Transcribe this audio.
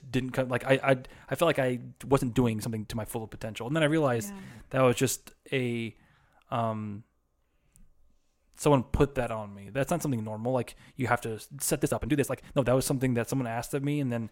didn't. Like I, I, I felt like I wasn't doing something to my full potential, and then I realized yeah. that was just a. um Someone put that on me. That's not something normal. Like, you have to set this up and do this. Like, no, that was something that someone asked of me, and then